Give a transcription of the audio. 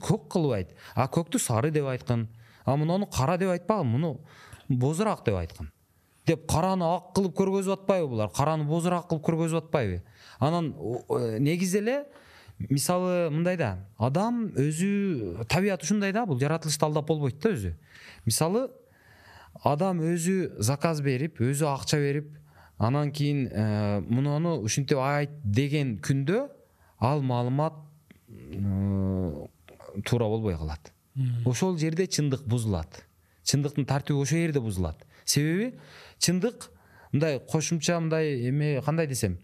көк кылып айт а көктү сары деп айтқан а мынану кара деп айтпагын муну бозураак деп айткын деп қараны ақ кылып көргөзүп атпайбы булар караны бозураак кылып көргөзүп атпайбы анан негизи эле мисалы мындай да адам özі, табиат бұл, бол бол болды, өзі табиат ушундай да бул жаратылышты алдап болбойт да өзү мисалы адам өзі заказ беріп, өзі акча берип анан кийин мынну ушинтип айт деген күндө ал маалымат тура болбой калат ошол жерде чындык бузулат чындыктын тартиби ошол жерде бузулат себеби чындык мындай кошумча мындай эме кандай десем